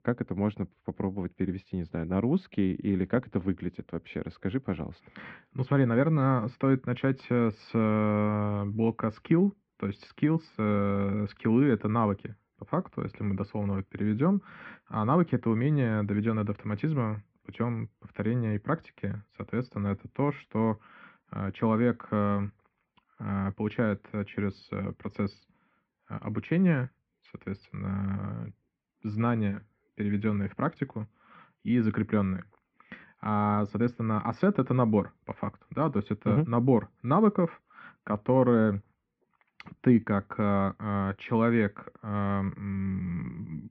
Как это можно попробовать перевести, не знаю, на русский или как это выглядит вообще? Расскажи, пожалуйста. Ну, смотри, наверное, стоит начать с блока skill, то есть skills, скиллы это навыки по факту, если мы дословно это переведем. А навыки это умения, доведенные до автоматизма, путем повторения и практики. Соответственно, это то, что человек получает через процесс обучения, соответственно, знания, переведенные в практику и закрепленные. Соответственно, ассет ⁇ это набор, по факту, да? то есть это uh-huh. набор навыков, которые ты как человек